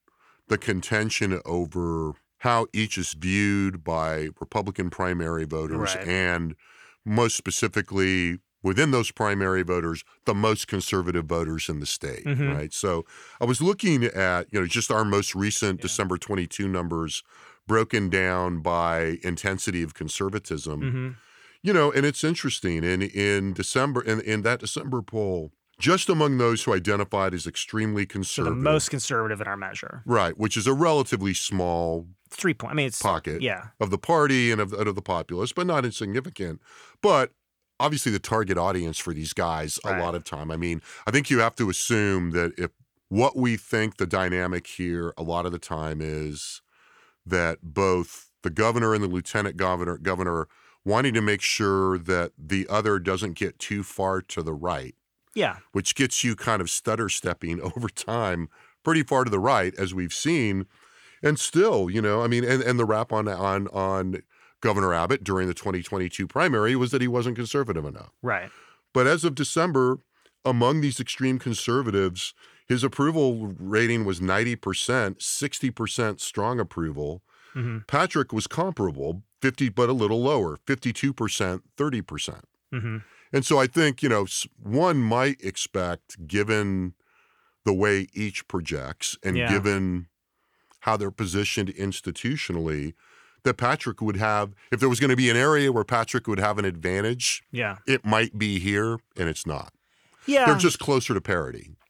the contention over how each is viewed by republican primary voters right. and most specifically within those primary voters the most conservative voters in the state mm-hmm. right so i was looking at you know just our most recent yeah. december 22 numbers broken down by intensity of conservatism mm-hmm. you know and it's interesting and in, in december in, in that december poll just among those who identified as extremely conservative. So the most conservative in our measure. Right, which is a relatively small three point I mean, it's, pocket yeah. of the party and of the, and of the populace, but not insignificant. But obviously the target audience for these guys right. a lot of time. I mean, I think you have to assume that if what we think the dynamic here a lot of the time is that both the governor and the lieutenant governor governor wanting to make sure that the other doesn't get too far to the right. Yeah. Which gets you kind of stutter stepping over time pretty far to the right, as we've seen. And still, you know, I mean, and, and the rap on on on Governor Abbott during the twenty twenty-two primary was that he wasn't conservative enough. Right. But as of December, among these extreme conservatives, his approval rating was ninety percent, sixty percent strong approval. Mm-hmm. Patrick was comparable, fifty but a little lower, fifty-two percent, thirty percent. Mm-hmm. And so I think you know one might expect, given the way each projects and yeah. given how they're positioned institutionally, that Patrick would have if there was going to be an area where Patrick would have an advantage. Yeah. it might be here, and it's not. Yeah, they're just closer to parity.